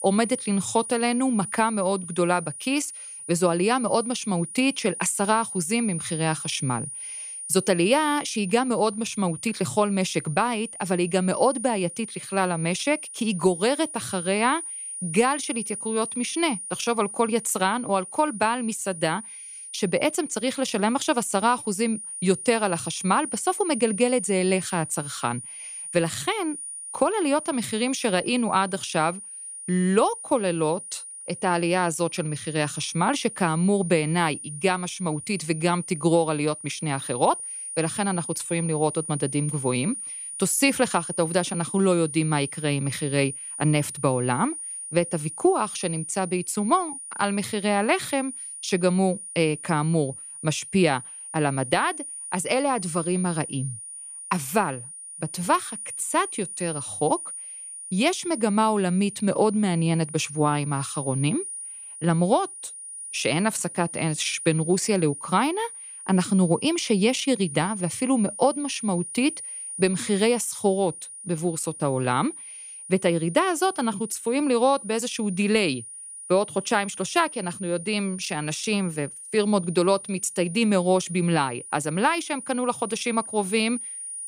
עומדת לנחות עלינו מכה מאוד גדולה בכיס, וזו עלייה מאוד משמעותית של עשרה אחוזים ממחירי החשמל. זאת עלייה שהיא גם מאוד משמעותית לכל משק בית, אבל היא גם מאוד בעייתית לכלל המשק, כי היא גוררת אחריה גל של התייקרויות משנה. תחשוב על כל יצרן או על כל בעל מסעדה, שבעצם צריך לשלם עכשיו עשרה אחוזים יותר על החשמל, בסוף הוא מגלגל את זה אליך, הצרכן. ולכן, כל עליות המחירים שראינו עד עכשיו לא כוללות את העלייה הזאת של מחירי החשמל, שכאמור בעיניי היא גם משמעותית וגם תגרור עליות משני אחרות, ולכן אנחנו צפויים לראות עוד מדדים גבוהים. תוסיף לכך את העובדה שאנחנו לא יודעים מה יקרה עם מחירי הנפט בעולם, ואת הוויכוח שנמצא בעיצומו על מחירי הלחם, שגם הוא כאמור משפיע על המדד, אז אלה הדברים הרעים. אבל, בטווח הקצת יותר רחוק, יש מגמה עולמית מאוד מעניינת בשבועיים האחרונים. למרות שאין הפסקת אש בין רוסיה לאוקראינה, אנחנו רואים שיש ירידה, ואפילו מאוד משמעותית, במחירי הסחורות בבורסות העולם. ואת הירידה הזאת אנחנו צפויים לראות באיזשהו דיליי. בעוד חודשיים שלושה, כי אנחנו יודעים שאנשים ופירמות גדולות מצטיידים מראש במלאי. אז המלאי שהם קנו לחודשים הקרובים,